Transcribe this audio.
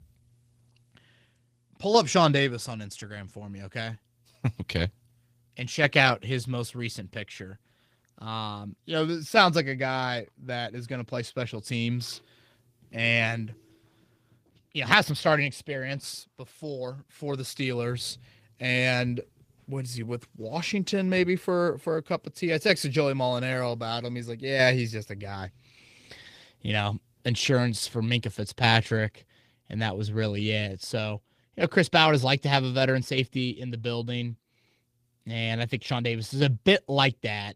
Pull up Sean Davis on Instagram for me, okay? okay. And check out his most recent picture um you know it sounds like a guy that is going to play special teams and you know has some starting experience before for the steelers and what's he with washington maybe for for a cup of tea i texted joey molinero about him he's like yeah he's just a guy you know insurance for minka fitzpatrick and that was really it so you know chris bauer is like to have a veteran safety in the building and I think Sean Davis is a bit like that,